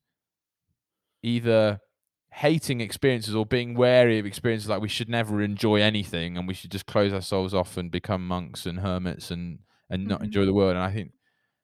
either hating experiences or being wary of experiences, like we should never enjoy anything and we should just close ourselves off and become monks and hermits and and not mm-hmm. enjoy the world. And I think